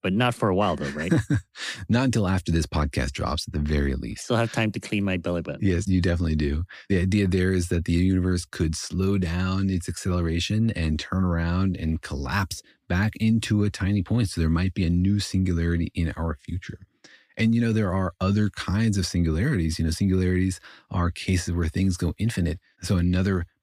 But not for a while, though, right? not until after this podcast drops, at the very least. I still have time to clean my belly button. Yes, you definitely do. The idea yeah. there is that the universe could slow down its acceleration and turn around and collapse back into a tiny point. So there might be a new singularity in our future. And you know, there are other kinds of singularities. You know, singularities are cases where things go infinite. So another